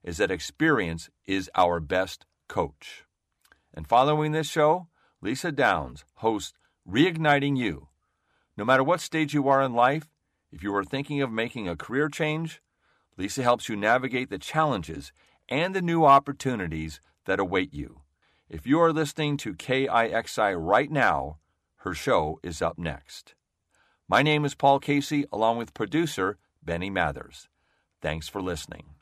is that experience is our best coach. And following this show, Lisa Downs hosts Reigniting You. No matter what stage you are in life, if you are thinking of making a career change, Lisa helps you navigate the challenges and the new opportunities that await you. If you are listening to KIXI right now, her show is up next. My name is Paul Casey, along with producer Benny Mathers. Thanks for listening.